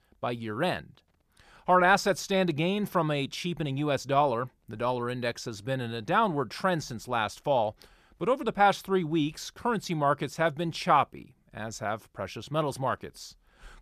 by year end. Hard assets stand to gain from a cheapening U.S. dollar. The dollar index has been in a downward trend since last fall. But over the past three weeks, currency markets have been choppy, as have precious metals markets.